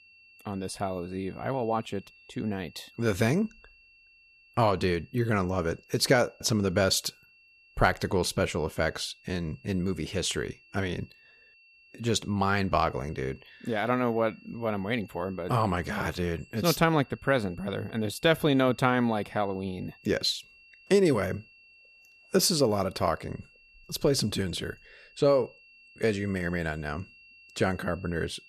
on this Hallows Eve. I will watch it tonight. The thing? Oh dude, you're gonna love it. It's got some of the best practical special effects in in movie history. I mean, just mind boggling dude yeah i don't know what what i'm waiting for but oh my yeah. god dude there's it's no time like the present brother and there's definitely no time like halloween yes anyway this is a lot of talking let's play some tunes here so as you may or may not know john carpenter is,